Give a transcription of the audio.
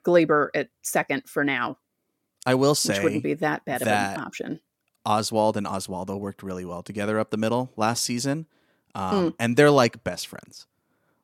Glaber at second for now. I will say. Which wouldn't be that bad that- of an option. Oswald and Oswaldo worked really well together up the middle last season, um, mm. and they're like best friends,